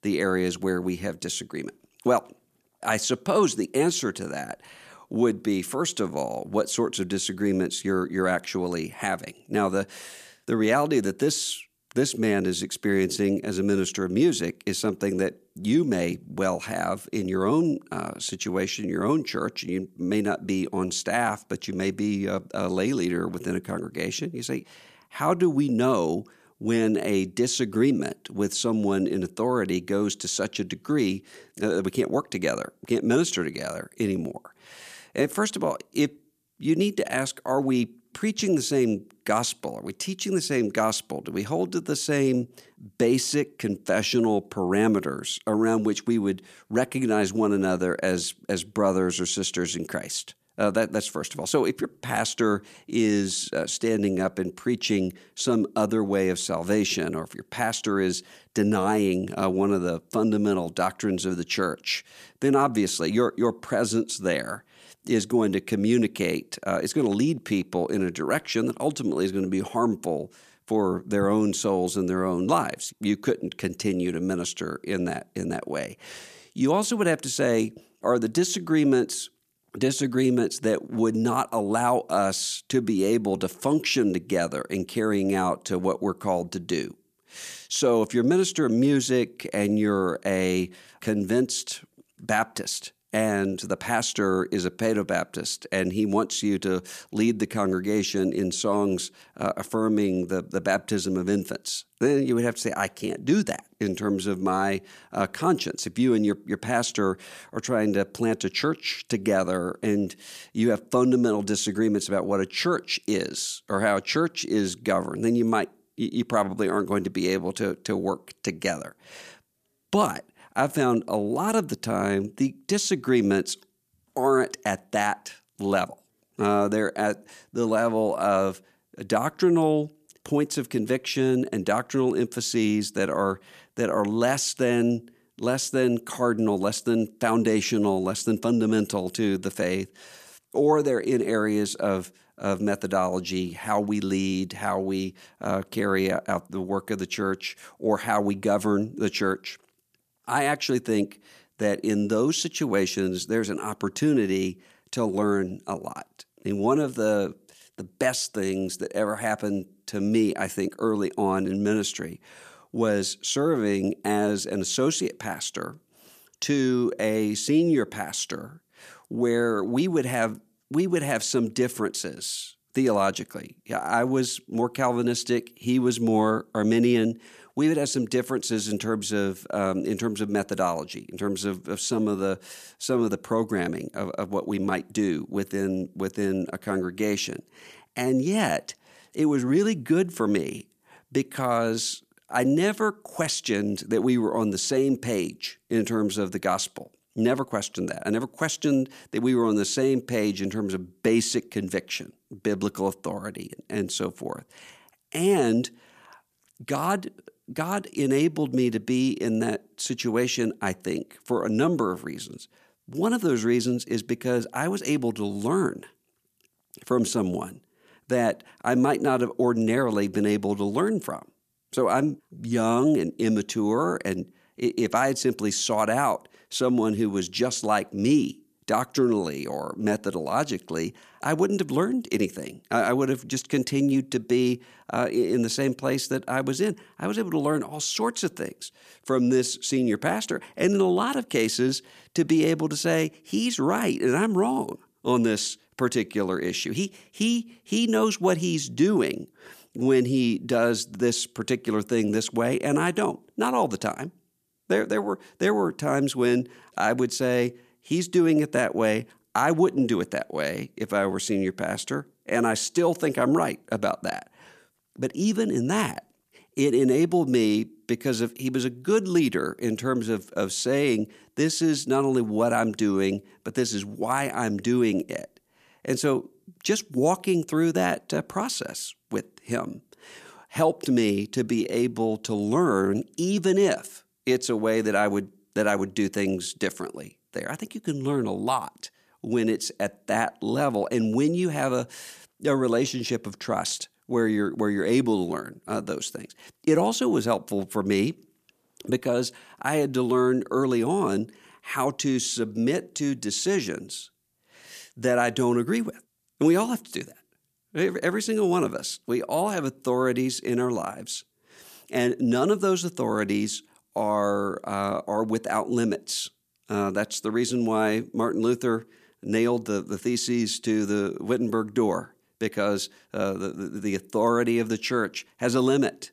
the areas where we have disagreement? Well, I suppose the answer to that would be, first of all, what sorts of disagreements you're, you're actually having. Now, the the reality that this this man is experiencing as a minister of music is something that you may well have in your own uh, situation in your own church and you may not be on staff but you may be a, a lay leader within a congregation you say how do we know when a disagreement with someone in authority goes to such a degree that we can't work together can't minister together anymore and first of all if you need to ask are we Preaching the same gospel? Are we teaching the same gospel? Do we hold to the same basic confessional parameters around which we would recognize one another as, as brothers or sisters in Christ? Uh, that, that's first of all. So if your pastor is uh, standing up and preaching some other way of salvation, or if your pastor is denying uh, one of the fundamental doctrines of the church, then obviously your, your presence there. Is going to communicate, uh, is going to lead people in a direction that ultimately is going to be harmful for their own souls and their own lives. You couldn't continue to minister in that, in that way. You also would have to say are the disagreements disagreements that would not allow us to be able to function together in carrying out to what we're called to do? So if you're a minister of music and you're a convinced Baptist, and the pastor is a paedobaptist, and he wants you to lead the congregation in songs uh, affirming the, the baptism of infants then you would have to say i can't do that in terms of my uh, conscience if you and your, your pastor are trying to plant a church together and you have fundamental disagreements about what a church is or how a church is governed then you might you probably aren't going to be able to, to work together but i've found a lot of the time the disagreements aren't at that level uh, they're at the level of doctrinal points of conviction and doctrinal emphases that are, that are less than less than cardinal less than foundational less than fundamental to the faith or they're in areas of, of methodology how we lead how we uh, carry out the work of the church or how we govern the church I actually think that in those situations there's an opportunity to learn a lot. And one of the the best things that ever happened to me I think early on in ministry was serving as an associate pastor to a senior pastor where we would have we would have some differences. Theologically, yeah, I was more Calvinistic, he was more Arminian. We would have some differences in terms of, um, in terms of methodology, in terms of, of, some, of the, some of the programming of, of what we might do within, within a congregation. And yet, it was really good for me because I never questioned that we were on the same page in terms of the gospel never questioned that i never questioned that we were on the same page in terms of basic conviction biblical authority and so forth and god god enabled me to be in that situation i think for a number of reasons one of those reasons is because i was able to learn from someone that i might not have ordinarily been able to learn from so i'm young and immature and if I had simply sought out someone who was just like me, doctrinally or methodologically, I wouldn't have learned anything. I would have just continued to be uh, in the same place that I was in. I was able to learn all sorts of things from this senior pastor, and in a lot of cases, to be able to say, he's right and I'm wrong on this particular issue. He, he, he knows what he's doing when he does this particular thing this way, and I don't. Not all the time. There, there were there were times when I would say he's doing it that way. I wouldn't do it that way if I were senior pastor and I still think I'm right about that. But even in that, it enabled me because of, he was a good leader in terms of, of saying, this is not only what I'm doing, but this is why I'm doing it. And so just walking through that process with him helped me to be able to learn even if, it's a way that I would that I would do things differently there. I think you can learn a lot when it's at that level. And when you have a, a relationship of trust where you're where you're able to learn uh, those things. it also was helpful for me because I had to learn early on how to submit to decisions that I don't agree with. And we all have to do that. every, every single one of us, we all have authorities in our lives, and none of those authorities. Are, uh, are without limits. Uh, that's the reason why Martin Luther nailed the, the theses to the Wittenberg door because uh, the, the authority of the church has a limit